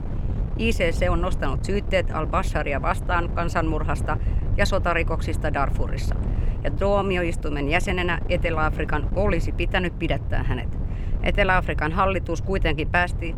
ICC on nostanut syytteet al-Basharia vastaan kansanmurhasta ja sotarikoksista Darfurissa. Ja tuomioistuimen jäsenenä Etelä-Afrikan olisi pitänyt pidättää hänet. Etelä-Afrikan hallitus kuitenkin päästi